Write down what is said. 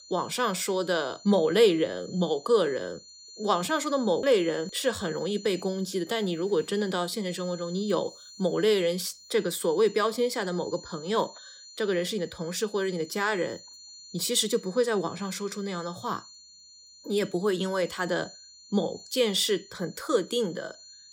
网上说的某类人、某个人。网上说的某类人是很容易被攻击的，但你如果真的到现实生活中，你有某类人这个所谓标签下的某个朋友，这个人是你的同事或者你的家人，你其实就不会在网上说出那样的话，你也不会因为他的某件事很特定的